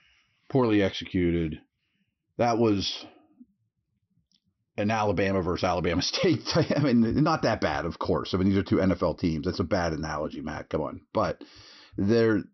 poorly executed. That was. An Alabama versus Alabama State. I mean, not that bad, of course. I mean, these are two NFL teams. That's a bad analogy, Matt. Come on, but their